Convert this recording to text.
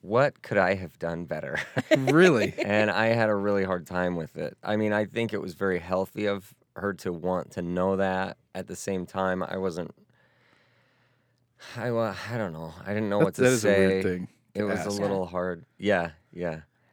"What could I have done better?" really. and I had a really hard time with it. I mean, I think it was very healthy of her to want to know that at the same time I wasn't I, well, I don't know. I didn't know what that, to that say. Is a weird thing to it ask. was a little hard. Yeah. Yeah.